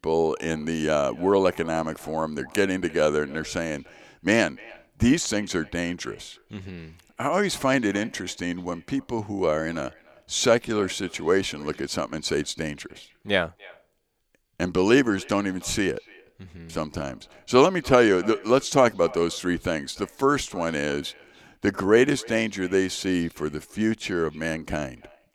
in the uh, World Economic Forum. They're getting together and they're saying. Man, these things are dangerous. Mm-hmm. I always find it interesting when people who are in a secular situation look at something and say it's dangerous. Yeah, and believers don't even see it mm-hmm. sometimes. So let me tell you. Th- let's talk about those three things. The first one is the greatest danger they see for the future of mankind